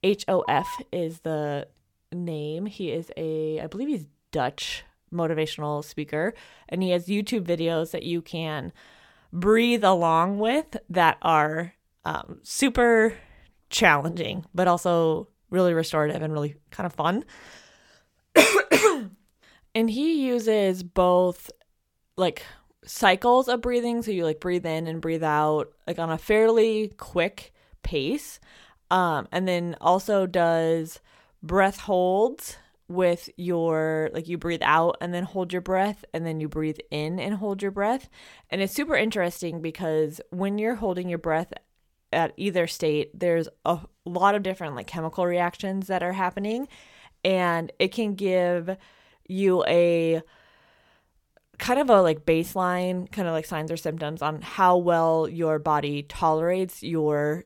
h-o-f is the name he is a i believe he's dutch motivational speaker and he has youtube videos that you can breathe along with that are um, super challenging but also really restorative and really kind of fun and he uses both like cycles of breathing so you like breathe in and breathe out like on a fairly quick pace um, and then also does breath holds with your like you breathe out and then hold your breath and then you breathe in and hold your breath and it's super interesting because when you're holding your breath at either state there's a lot of different like chemical reactions that are happening and it can give you a kind of a like baseline kind of like signs or symptoms on how well your body tolerates your